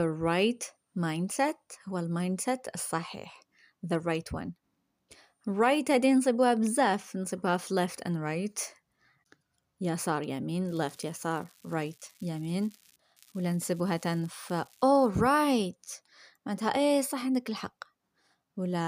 رايت مايند سيت هو المايند سيت الصحيح ذا رايت وان رايت هذه نصيبوها بزاف نصيبوها في ليفت اند رايت يسار يمين ليفت يسار رايت يمين ولا نصيبوها تن في oh, اول right. رايت معناتها إيه صح عندك الحق ولا